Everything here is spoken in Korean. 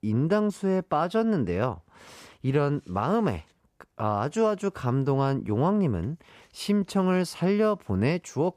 인당수에 빠졌는데요. 이런 마음에 아주아주 아주 감동한 용왕님은 심청을 살려보내